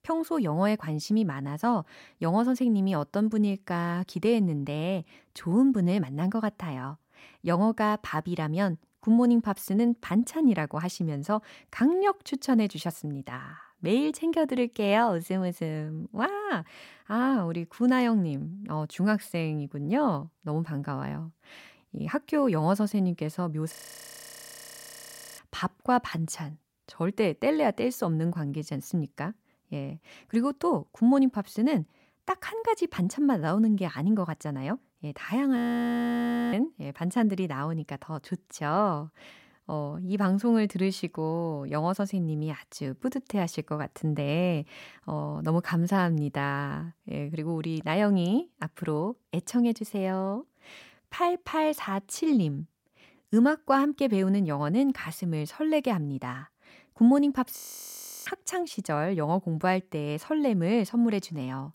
평소 영어에 관심이 많아서 영어 선생님이 어떤 분일까 기대했는데, 좋은 분을 만난 것 같아요. 영어가 밥이라면, 굿모닝 팝스는 반찬이라고 하시면서 강력 추천해 주셨습니다. 매일 챙겨드릴게요. 웃음, 웃음. 와! 아, 우리 군나영님 어, 중학생이군요. 너무 반가워요. 이 학교 영어선생님께서 묘사를 밥과 반찬. 절대 뗄래야뗄수 없는 관계지 않습니까? 예. 그리고 또 굿모닝 팝스는 딱한 가지 반찬만 나오는 게 아닌 것 같잖아요. 예, 다양한 맛있는 예, 반찬들이 나오니까 더 좋죠. 어, 이 방송을 들으시고 영어 선생님이 아주 뿌듯해 하실 것 같은데, 어, 너무 감사합니다. 예, 그리고 우리 나영이 앞으로 애청해 주세요. 8847님. 음악과 함께 배우는 영어는 가슴을 설레게 합니다. 굿모닝 팝스는 학창시절 영어 공부할 때의 설렘을 선물해 주네요.